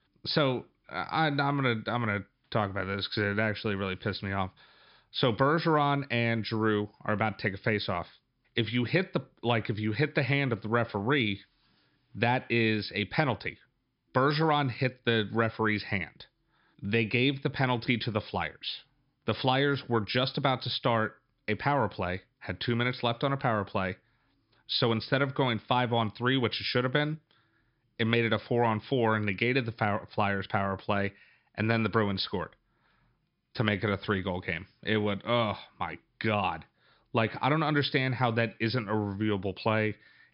So I, I'm going to I'm going to talk about this because it actually really pissed me off. So Bergeron and Drew are about to take a face off. If you hit the like, if you hit the hand of the referee. That is a penalty. Bergeron hit the referee's hand. They gave the penalty to the Flyers. The Flyers were just about to start a power play, had two minutes left on a power play. So instead of going five on three, which it should have been, it made it a four on four and negated the Flyers' power play. And then the Bruins scored to make it a three goal game. It would, oh my God. Like, I don't understand how that isn't a reviewable play.